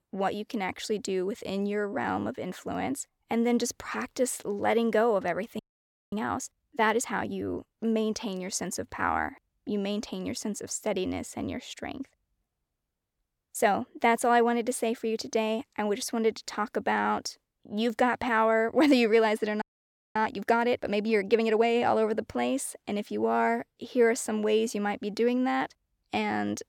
what you can actually do within your realm of influence, and then just practice letting go of everything else. That is how you maintain your sense of power, you maintain your sense of steadiness and your strength. So, that's all I wanted to say for you today. And we just wanted to talk about. You've got power, whether you realize it or not, you've got it, but maybe you're giving it away all over the place. And if you are, here are some ways you might be doing that. And